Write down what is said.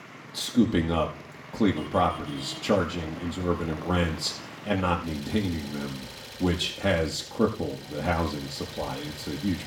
sc- scooping up. Cleveland properties charging exorbitant rents and not maintaining them, which has crippled the housing supply. It's a huge